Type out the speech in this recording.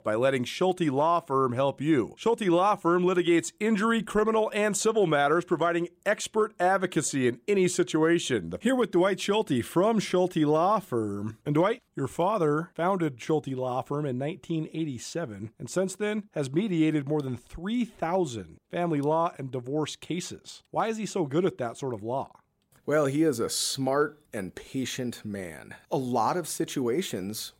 by letting Schulte Law Firm help you. Schulte Law Firm litigates injury, criminal, and civil matters, providing expert advocacy in any situation. Here with Dwight Schulte from Schulte Law Firm. And Dwight, your father founded Schulte Law Firm in 1987 and since then has mediated more than 3,000 family law and divorce cases. Why is he so good at that sort of law? Well, he is a smart and patient man. A lot of situations